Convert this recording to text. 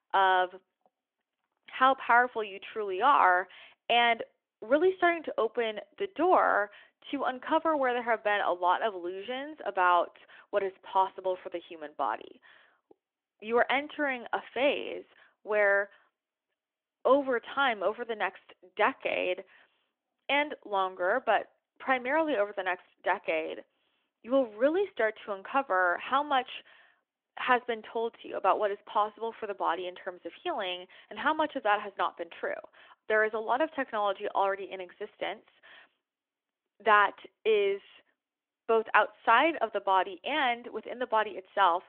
of. How powerful you truly are, and really starting to open the door to uncover where there have been a lot of illusions about what is possible for the human body. You are entering a phase where, over time, over the next decade and longer, but primarily over the next decade, you will really start to uncover how much. Has been told to you about what is possible for the body in terms of healing and how much of that has not been true. There is a lot of technology already in existence that is both outside of the body and within the body itself